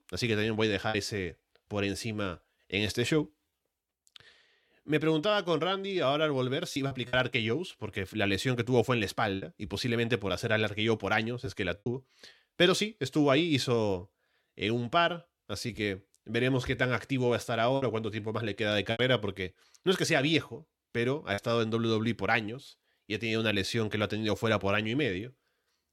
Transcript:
así que también voy a dejar ese por encima en este show. Me preguntaba con Randy ahora al volver si iba a aplicar Arqueyos, porque la lesión que tuvo fue en la espalda y posiblemente por hacer al arqueo por años es que la tuvo, pero sí, estuvo ahí hizo un par... Así que veremos qué tan activo va a estar ahora o cuánto tiempo más le queda de carrera, porque no es que sea viejo, pero ha estado en WWE por años y ha tenido una lesión que lo ha tenido fuera por año y medio.